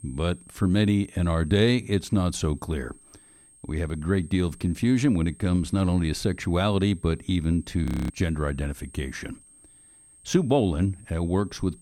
But for many in our day, it's not so clear. We have a great deal of confusion when it comes not only to sexuality, but even to gender identification. Sue Bolin works with